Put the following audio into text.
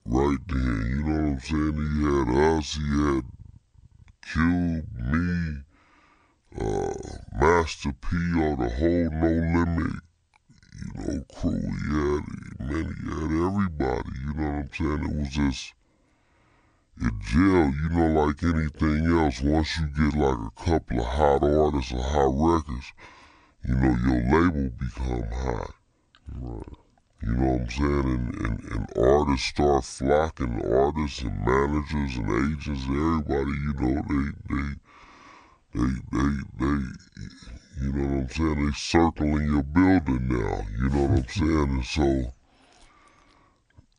right then. You know what I'm saying? He had us, he had Cube, me, uh, Master P or the whole no limit, you know, crew. He had man, he had everybody, you know what I'm saying? It was just it gel. you know, like anything else. Once you get like a couple of hot artists or hot records, you know, your label become hot. Right. You know what I'm saying? And and, and artists start flocking, artists and managers and agents, and everybody, you know, they, they they, they, they, You know what I'm saying. They're circling your building now. You know what I'm saying. And so,